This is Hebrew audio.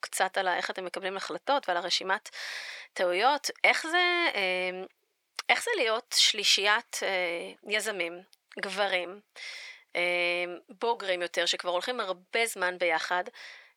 קצת על איך אתם מקבלים החלטות ועל הרשימת טעויות איך זה אה, איך זה להיות שלישיית אה, יזמים גברים. בוגרים יותר שכבר הולכים הרבה זמן ביחד,